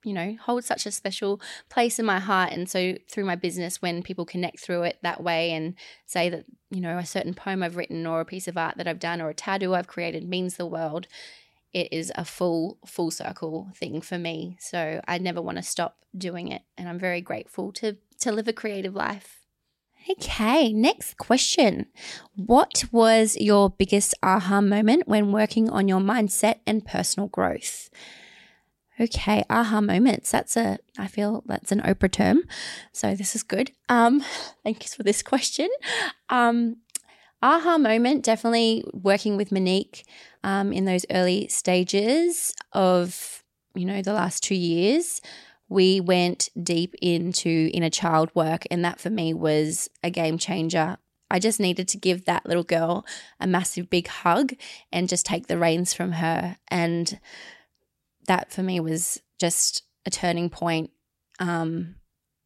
you know, holds such a special place in my heart and so through my business when people connect through it that way and say that, you know, a certain poem I've written or a piece of art that I've done or a tattoo I've created means the world it is a full full circle thing for me so i never want to stop doing it and i'm very grateful to, to live a creative life okay next question what was your biggest aha moment when working on your mindset and personal growth okay aha moments that's a i feel that's an oprah term so this is good um thank you for this question um aha moment definitely working with monique um, in those early stages of you know the last two years we went deep into inner child work and that for me was a game changer i just needed to give that little girl a massive big hug and just take the reins from her and that for me was just a turning point um